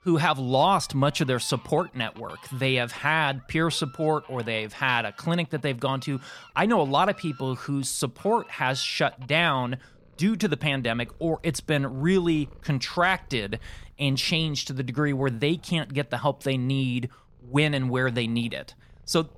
who have lost much of their support network they have had peer support or they've had a clinic that they've gone to i know a lot of people whose support has shut down due to the pandemic or it's been really contracted and changed to the degree where they can't get the help they need when and where they need it so